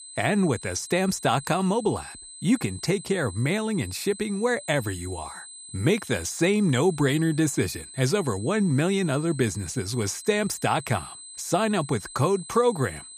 And with the Stamps.com mobile app, you can take care of mailing and shipping wherever you are. Make the same no brainer decision as over 1 million other businesses with Stamps.com. Sign up with Code PROGRAM